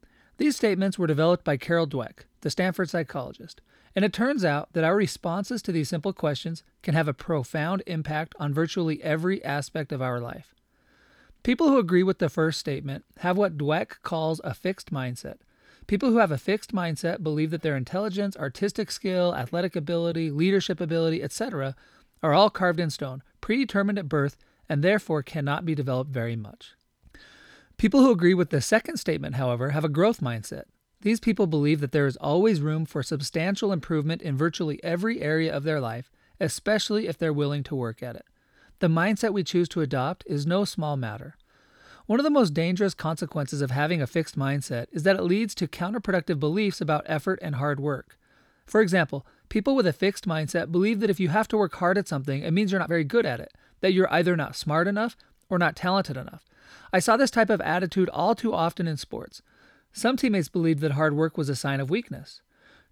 These statements were developed by Carol Dweck, the Stanford psychologist, and it turns out that our responses to these simple questions can have a profound impact on virtually every aspect of our life. People who agree with the first statement have what Dweck calls a fixed mindset. People who have a fixed mindset believe that their intelligence, artistic skill, athletic ability, leadership ability, etc., are all carved in stone, predetermined at birth, and therefore cannot be developed very much. People who agree with the second statement, however, have a growth mindset. These people believe that there is always room for substantial improvement in virtually every area of their life, especially if they're willing to work at it. The mindset we choose to adopt is no small matter. One of the most dangerous consequences of having a fixed mindset is that it leads to counterproductive beliefs about effort and hard work. For example, people with a fixed mindset believe that if you have to work hard at something, it means you're not very good at it, that you're either not smart enough or not talented enough. I saw this type of attitude all too often in sports. Some teammates believed that hard work was a sign of weakness.